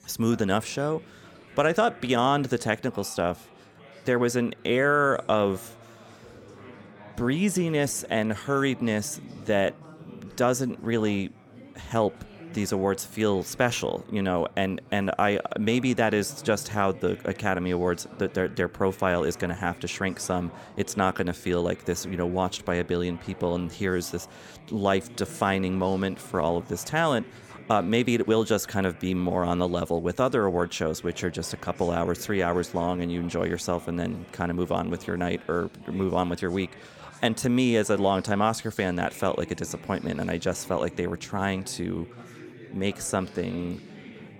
smooth enough show. But I thought beyond the technical stuff, there was an air of breeziness and hurriedness that doesn't really help. These awards feel special, you know, and and I maybe that is just how the Academy Awards that their their profile is going to have to shrink some. It's not going to feel like this, you know, watched by a billion people, and here is this life defining moment for all of this talent. Uh, maybe it will just kind of be more on the level with other award shows, which are just a couple hours, three hours long, and you enjoy yourself and then kind of move on with your night or move on with your week. And to me, as a longtime Oscar fan, that felt like a disappointment, and I just felt like they were trying to make something